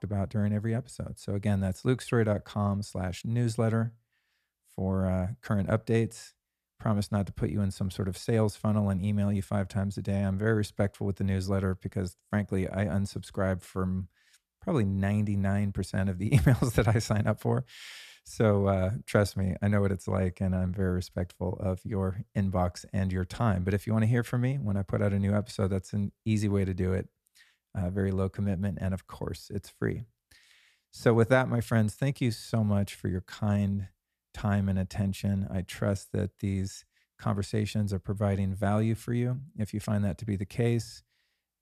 about during every episode. So again, that's lukestory.com slash newsletter for uh, current updates. Promise not to put you in some sort of sales funnel and email you five times a day. I'm very respectful with the newsletter because frankly, I unsubscribe from probably 99% of the emails that I sign up for. So uh, trust me, I know what it's like and I'm very respectful of your inbox and your time. But if you wanna hear from me when I put out a new episode, that's an easy way to do it. Uh, very low commitment. And of course, it's free. So, with that, my friends, thank you so much for your kind time and attention. I trust that these conversations are providing value for you. If you find that to be the case,